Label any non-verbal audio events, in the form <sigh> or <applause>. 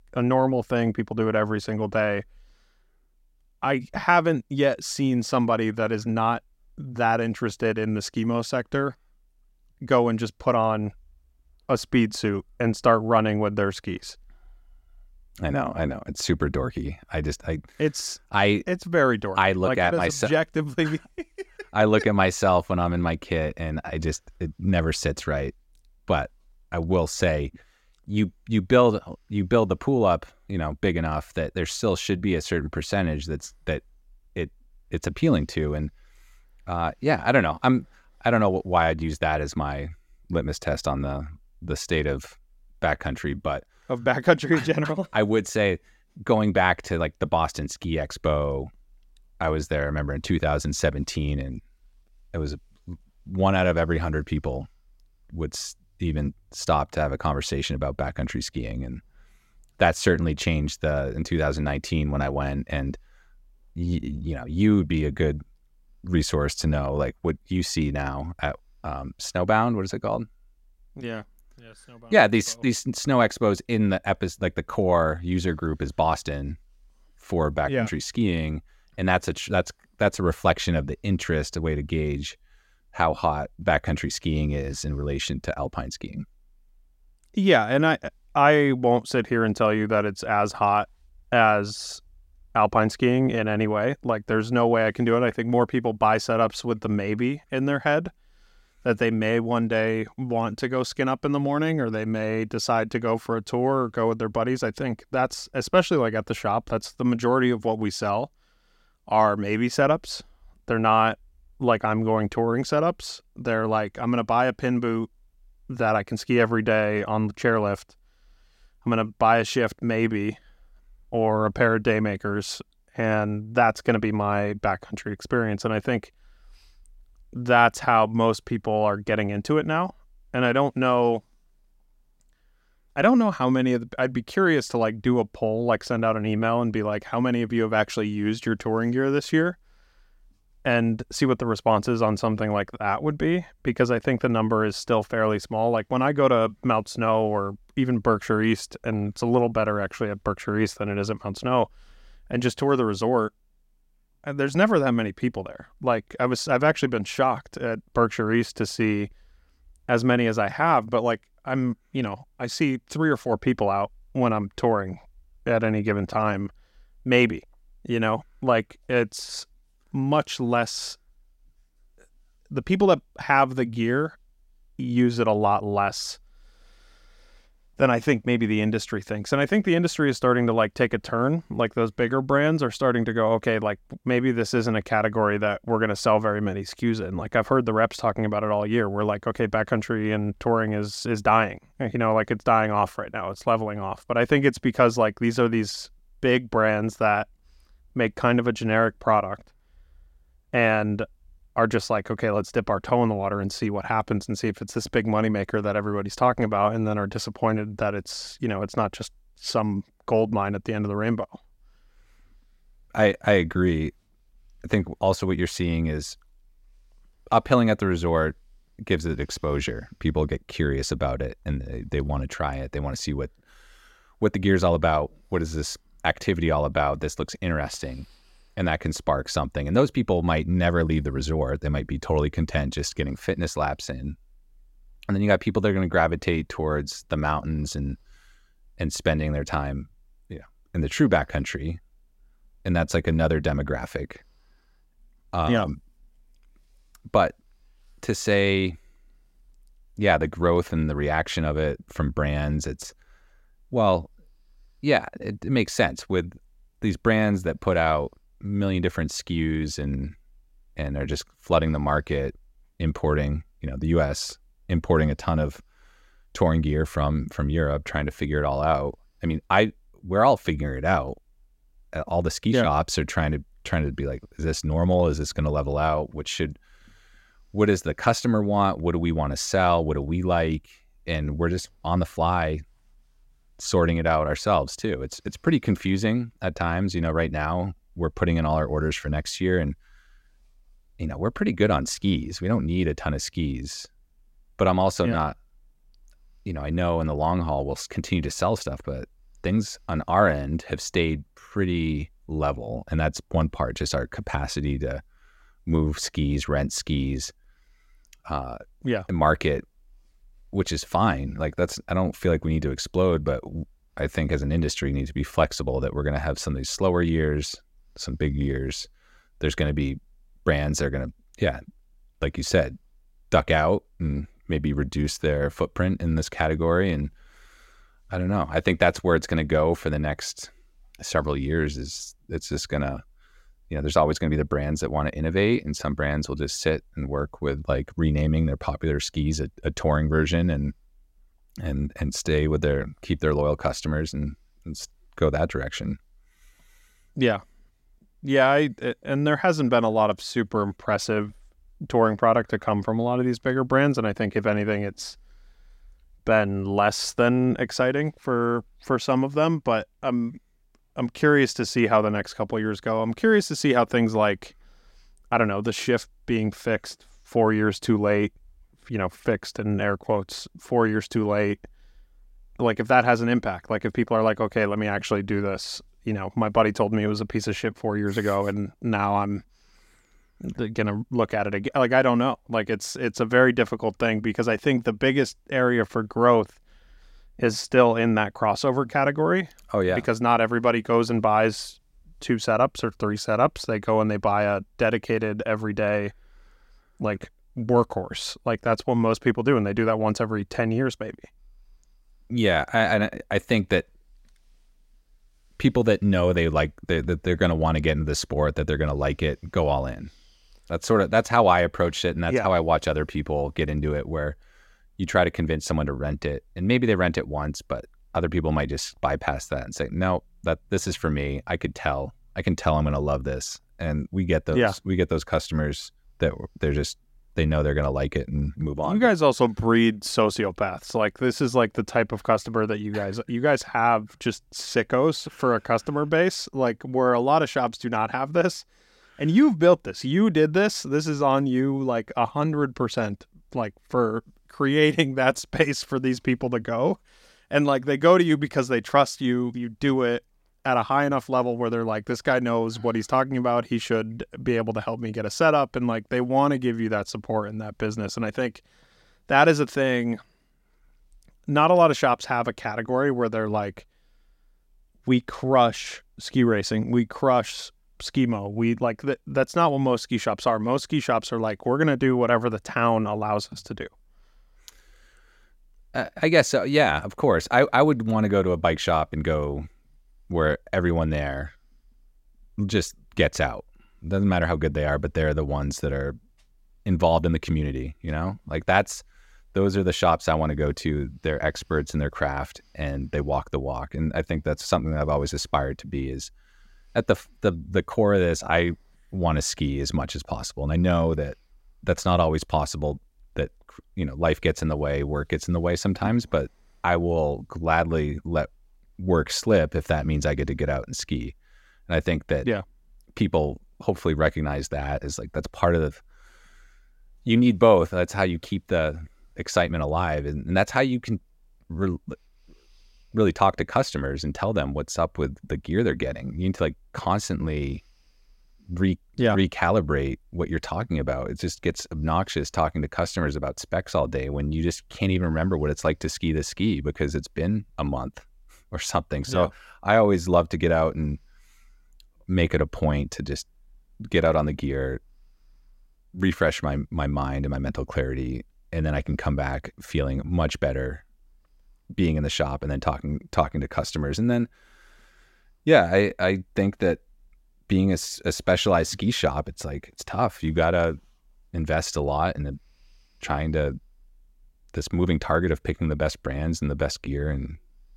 a normal thing. People do it every single day. I haven't yet seen somebody that is not that interested in the schemo sector go and just put on a speed suit and start running with their skis. I know. I know. It's super dorky. I just, I, it's, I, it's very dorky. I look like, at myself, so, objectively, <laughs> I look at myself when I'm in my kit and I just, it never sits right. But I will say, you, you build, you build the pool up you know big enough that there still should be a certain percentage that's that it it's appealing to and uh yeah i don't know i'm i don't know why i'd use that as my litmus test on the the state of backcountry but of backcountry in general i, I would say going back to like the Boston ski expo i was there I remember in 2017 and it was a, one out of every 100 people would st- even stop to have a conversation about backcountry skiing and that certainly changed the in 2019 when I went, and y- you know, you would be a good resource to know like what you see now at um, Snowbound. What is it called? Yeah, yeah, Snowbound. yeah these snow these snow expos in the epi- like the core user group is Boston for backcountry yeah. skiing, and that's a tr- that's that's a reflection of the interest, a way to gauge how hot backcountry skiing is in relation to alpine skiing. Yeah, and I. I won't sit here and tell you that it's as hot as alpine skiing in any way. Like, there's no way I can do it. I think more people buy setups with the maybe in their head that they may one day want to go skin up in the morning or they may decide to go for a tour or go with their buddies. I think that's especially like at the shop, that's the majority of what we sell are maybe setups. They're not like I'm going touring setups. They're like, I'm going to buy a pin boot that I can ski every day on the chairlift. I'm going to buy a shift maybe or a pair of daymakers and that's going to be my backcountry experience and I think that's how most people are getting into it now and I don't know I don't know how many of the I'd be curious to like do a poll like send out an email and be like how many of you have actually used your touring gear this year. And see what the response is on something like that would be, because I think the number is still fairly small. Like when I go to Mount Snow or even Berkshire East, and it's a little better actually at Berkshire East than it is at Mount Snow, and just tour the resort, and there's never that many people there. Like I was, I've actually been shocked at Berkshire East to see as many as I have. But like I'm, you know, I see three or four people out when I'm touring at any given time, maybe, you know, like it's much less the people that have the gear use it a lot less than i think maybe the industry thinks and i think the industry is starting to like take a turn like those bigger brands are starting to go okay like maybe this isn't a category that we're going to sell very many skus in like i've heard the reps talking about it all year we're like okay backcountry and touring is is dying you know like it's dying off right now it's leveling off but i think it's because like these are these big brands that make kind of a generic product and are just like okay let's dip our toe in the water and see what happens and see if it's this big money maker that everybody's talking about and then are disappointed that it's you know it's not just some gold mine at the end of the rainbow i i agree i think also what you're seeing is uphilling at the resort gives it exposure people get curious about it and they, they want to try it they want to see what what the gear is all about what is this activity all about this looks interesting and that can spark something. And those people might never leave the resort; they might be totally content just getting fitness laps in. And then you got people that are going to gravitate towards the mountains and and spending their time, you yeah. in the true backcountry. And that's like another demographic. Um, yeah. But to say, yeah, the growth and the reaction of it from brands, it's well, yeah, it, it makes sense with these brands that put out million different skews and and are just flooding the market importing you know the us importing a ton of touring gear from from europe trying to figure it all out i mean i we're all figuring it out all the ski yeah. shops are trying to trying to be like is this normal is this going to level out what should what does the customer want what do we want to sell what do we like and we're just on the fly sorting it out ourselves too it's it's pretty confusing at times you know right now we're putting in all our orders for next year and you know we're pretty good on skis we don't need a ton of skis but i'm also yeah. not you know i know in the long haul we'll continue to sell stuff but things on our end have stayed pretty level and that's one part just our capacity to move skis rent skis uh yeah the market which is fine like that's i don't feel like we need to explode but i think as an industry we need to be flexible that we're going to have some of these slower years some big years there's going to be brands that are going to yeah like you said duck out and maybe reduce their footprint in this category and i don't know i think that's where it's going to go for the next several years is it's just going to you know there's always going to be the brands that want to innovate and some brands will just sit and work with like renaming their popular skis a, a touring version and and and stay with their keep their loyal customers and, and go that direction yeah yeah, I, and there hasn't been a lot of super impressive touring product to come from a lot of these bigger brands and I think if anything it's been less than exciting for for some of them, but I'm I'm curious to see how the next couple of years go. I'm curious to see how things like I don't know, the shift being fixed 4 years too late, you know, fixed in air quotes 4 years too late, like if that has an impact, like if people are like okay, let me actually do this. You know, my buddy told me it was a piece of shit four years ago, and now I'm going to look at it again. Like I don't know. Like it's it's a very difficult thing because I think the biggest area for growth is still in that crossover category. Oh yeah, because not everybody goes and buys two setups or three setups. They go and they buy a dedicated everyday like workhorse. Like that's what most people do, and they do that once every ten years, maybe. Yeah, and I think that. People that know they like that they're gonna want to get into the sport that they're gonna like it go all in. That's sort of that's how I approach it, and that's how I watch other people get into it. Where you try to convince someone to rent it, and maybe they rent it once, but other people might just bypass that and say, "No, that this is for me. I could tell. I can tell I'm gonna love this." And we get those we get those customers that they're just they know they're gonna like it and move on you guys also breed sociopaths like this is like the type of customer that you guys you guys have just sickos for a customer base like where a lot of shops do not have this and you've built this you did this this is on you like a hundred percent like for creating that space for these people to go and like they go to you because they trust you you do it at a high enough level where they're like, this guy knows what he's talking about. He should be able to help me get a setup. And like, they want to give you that support in that business. And I think that is a thing. Not a lot of shops have a category where they're like, we crush ski racing. We crush skimo. We like that. That's not what most ski shops are. Most ski shops are like, we're going to do whatever the town allows us to do. Uh, I guess. so, Yeah, of course. I, I would want to go to a bike shop and go. Where everyone there just gets out. Doesn't matter how good they are, but they're the ones that are involved in the community. You know, like that's those are the shops I want to go to. They're experts in their craft and they walk the walk. And I think that's something that I've always aspired to be. Is at the the the core of this, I want to ski as much as possible. And I know that that's not always possible. That you know, life gets in the way, work gets in the way sometimes. But I will gladly let work slip. If that means I get to get out and ski. And I think that yeah people hopefully recognize that as like, that's part of the, you need both. That's how you keep the excitement alive and, and that's how you can re- really talk to customers and tell them what's up with the gear they're getting. You need to like constantly re- yeah. recalibrate what you're talking about. It just gets obnoxious talking to customers about specs all day when you just can't even remember what it's like to ski the ski because it's been a month. Or something. So yeah. I always love to get out and make it a point to just get out on the gear, refresh my my mind and my mental clarity, and then I can come back feeling much better. Being in the shop and then talking talking to customers, and then yeah, I, I think that being a, a specialized ski shop, it's like it's tough. You gotta invest a lot in the, trying to this moving target of picking the best brands and the best gear and